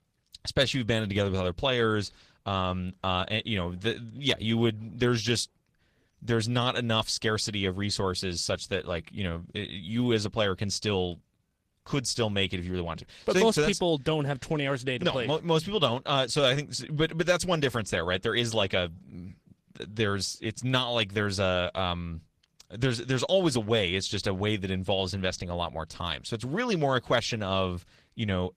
especially if you banded together with other players, um, uh, and, you know, the, yeah, you would. There's just there's not enough scarcity of resources such that, like, you know, it, you as a player can still could still make it if you really want to but so think, most so people don't have 20 hours a day to no, play mo- most people don't uh, so i think but but that's one difference there right there is like a there's it's not like there's a um there's there's always a way it's just a way that involves investing a lot more time so it's really more a question of you know